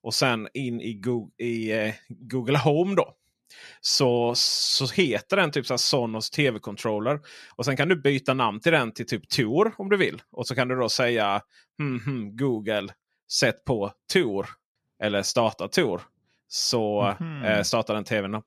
Och sen in i, Go- i eh, Google Home. då Så, så heter den typ så Sonos TV-controller. Och sen kan du byta namn till den till typ Tor om du vill. Och så kan du då säga mm-hmm, Google sätt på Tor. Eller starta Tor. Så mm-hmm. eh, startar den TVn.